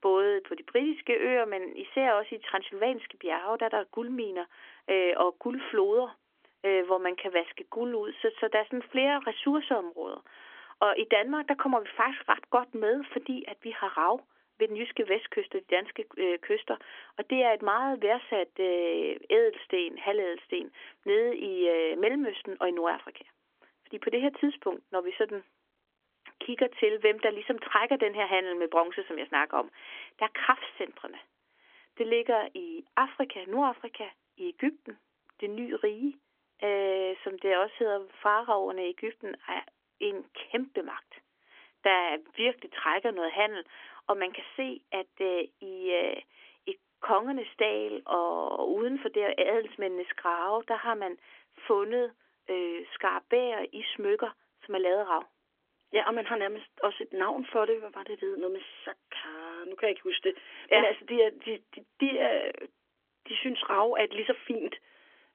både på de britiske øer, men især også i de transylvanske bjerge, der er der guldminer og guldfloder, hvor man kan vaske guld ud. Så, så der er sådan flere ressourceområder. Og i Danmark, der kommer vi faktisk ret godt med, fordi at vi har rav ved den tyske vestkyst og de danske øh, kyster. Og det er et meget værdsat øh, edelsten halvedelsten nede i øh, Mellemøsten og i Nordafrika. Fordi på det her tidspunkt, når vi sådan kigger til, hvem der ligesom trækker den her handel med bronze, som jeg snakker om. Der er kraftcentrene. Det ligger i Afrika, Nordafrika, i Ægypten, det nye rige, øh, som det også hedder faraverne i Ægypten, er en kæmpe magt, der virkelig trækker noget handel. Og man kan se, at øh, i, øh, i kongernes dal og uden for det adelsmændenes grave, der har man fundet øh, skar i smykker, som er lavet af Ja, og man har nærmest også et navn for det. Hvad var det, det hedde? Noget med sakkar? Nu kan jeg ikke huske det. Men ja. altså, de synes, de de, de, de synes, er et lige så fint